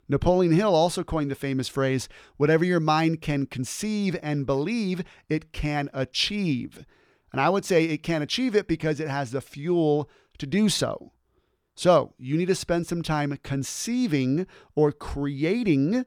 Napoleon Hill also coined the famous phrase, whatever your mind can conceive and believe, it can achieve. And I would say it can achieve it because it has the fuel to do so. So you need to spend some time conceiving or creating